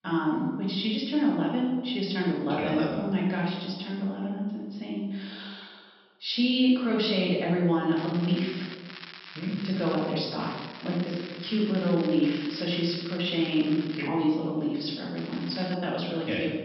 um wait, did she just turn eleven? She just turned eleven. Turn 11. Oh my gosh, she just turned eleven. That's insane. She crocheted everyone a leaf. Hmm. To go at their spot. Like this cute little leaf. So she's crocheting cute. all these little leaves for everyone. So I thought that was really yeah, cute.